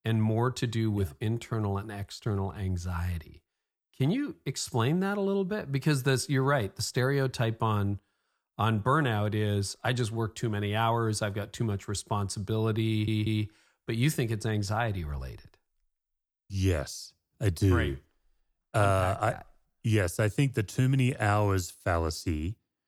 and more to do with yeah. internal and external anxiety. Can you explain that a little bit? Because this you're right. The stereotype on on burnout is I just work too many hours. I've got too much responsibility. But you think it's anxiety related. Yes. I do. Right. Uh I, like I Yes, I think the too many hours fallacy.